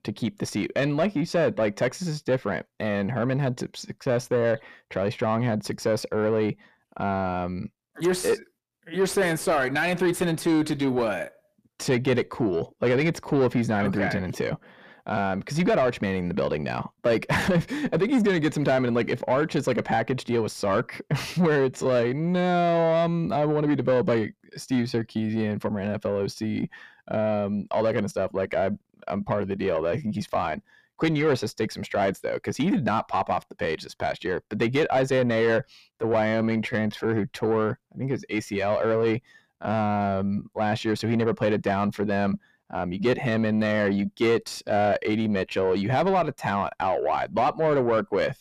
to keep the seat. And like you said, like Texas is different. And Herman had some success there. Charlie Strong had success early um you're it, you're saying sorry nine and three ten and two to do what to get it cool like i think it's cool if he's nine okay. and three ten and two um because you've got arch manning in the building now like i think he's gonna get some time and like if arch is like a package deal with sark where it's like no I'm, i i want to be developed by steve sarkeesian former nfl oc um all that kind of stuff like i'm, I'm part of the deal i think he's fine Quinn Ewers has taken some strides, though, because he did not pop off the page this past year. But they get Isaiah Nayer, the Wyoming transfer who tore, I think it was ACL early um, last year, so he never played it down for them. Um, you get him in there. You get uh, A.D. Mitchell. You have a lot of talent out wide. A lot more to work with